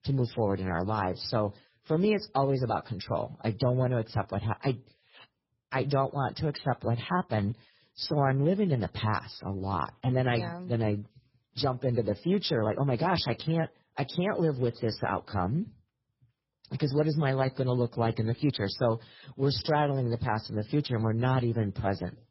to move forward in our lives. So for me, it's always about control. I don't want to accept what ha- I, I don't want to accept what happened. So I'm living in the past a lot, and then I, yeah. then I jump into the future. Like, oh my gosh, I can't, I can't live with this outcome. Because what is my life going to look like in the future? So we're straddling the past and the future, and we're not even present